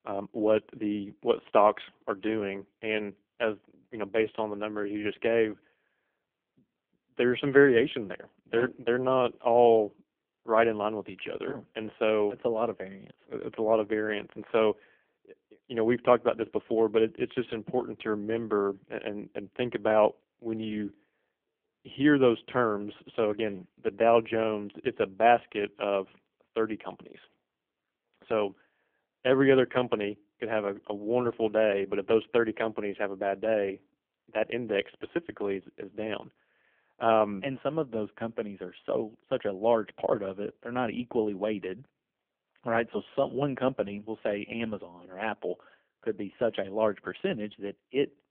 what the what stocks are doing, and as you know, based on the numbers you just gave, there's some variation there. They're yeah. they're not all right in line with each other, oh, and so it's a lot of variance. It's a lot of variance, and so you know we've talked about this before, but it, it's just important to remember and and think about when you. Hear those terms. So, again, the Dow Jones, it's a basket of 30 companies. So, every other company could have a, a wonderful day, but if those 30 companies have a bad day, that index specifically is, is down. Um, and some of those companies are so, such a large part of it, they're not equally weighted, right? So, some, one company, we'll say Amazon or Apple, could be such a large percentage that it